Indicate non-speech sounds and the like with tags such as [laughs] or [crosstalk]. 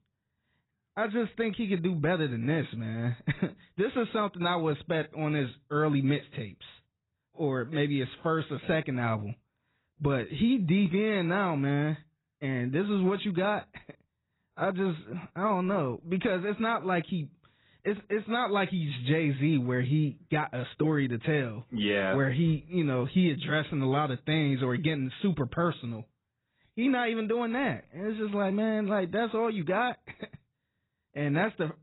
I just think he could do better than this man [laughs] this is something I would expect on his early mixtapes or maybe his first or second album but he deep in now man and this is what you got i just i don't know because it's not like he it's it's not like he's jay-z where he got a story to tell Yes. where he you know he addressing a lot of things or getting super personal he not even doing that it's just like man like that's all you got [laughs] and that's the